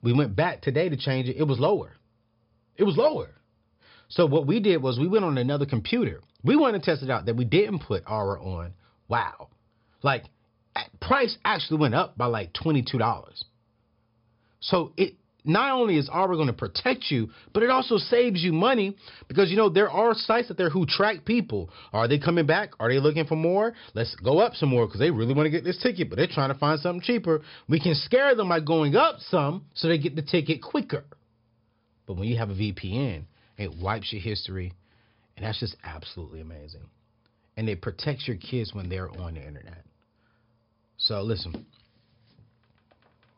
we went back today to change it. It was lower. It was lower. So what we did was we went on another computer. We wanted to test it out that we didn't put Aura on. Wow, like price actually went up by like twenty two dollars. So it. Not only is Aura going to protect you, but it also saves you money because you know there are sites out there who track people. Are they coming back? Are they looking for more? Let's go up some more because they really want to get this ticket, but they're trying to find something cheaper. We can scare them by going up some so they get the ticket quicker. But when you have a VPN, it wipes your history, and that's just absolutely amazing. And it protects your kids when they're on the internet. So listen.